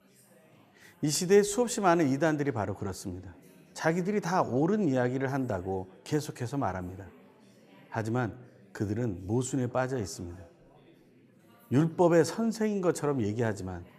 이 시대에 수없이 많은 이단들이 바로 그렇습니다. 자기들이 다 옳은 이야기를 한다고 계속해서 말합니다. 하지만 그들은 모순에 빠져 있습니다. 율법의 선생인 것처럼 얘기하지만